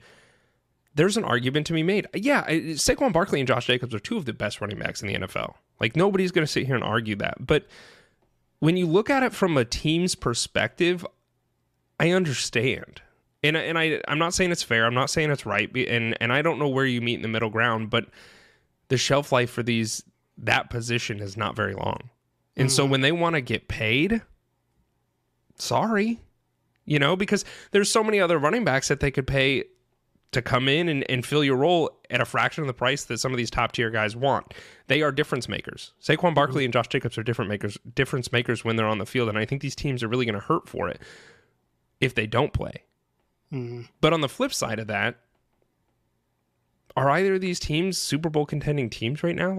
There's an argument to be made. Yeah, I, Saquon Barkley and Josh Jacobs are two of the best running backs in the NFL. Like nobody's going to sit here and argue that. But when you look at it from a team's perspective, I understand. And, and I I'm not saying it's fair. I'm not saying it's right. And and I don't know where you meet in the middle ground, but the shelf life for these that position is not very long. And mm-hmm. so when they want to get paid, sorry, you know, because there's so many other running backs that they could pay to come in and, and fill your role at a fraction of the price that some of these top tier guys want. They are difference makers. Saquon Barkley mm-hmm. and Josh Jacobs are difference makers, difference makers when they're on the field. And I think these teams are really gonna hurt for it if they don't play. Mm-hmm. But on the flip side of that, are either of these teams Super Bowl contending teams right now?